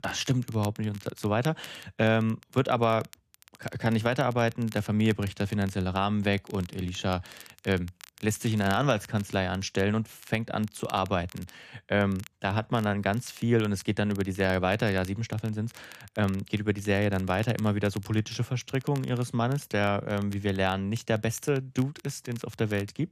das stimmt überhaupt nicht und so weiter, ähm, wird aber, kann nicht weiterarbeiten, der Familie bricht der finanzielle Rahmen weg und Elisha ähm, lässt sich in einer Anwaltskanzlei anstellen und fängt an zu arbeiten. Ähm, da hat man dann ganz viel und es geht dann über die Serie weiter, ja, sieben Staffeln sind es, ähm, geht über die Serie dann weiter, immer wieder so politische Verstrickungen ihres Mannes, der, ähm, wie wir lernen, nicht der beste Dude ist, den es auf der Welt